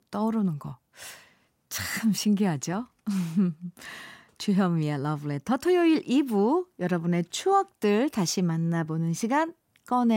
떠오르는 거참 신기하죠. 주현미의 러브레터 토요일 2부 여러분의 추억들 다시 만나보는 시간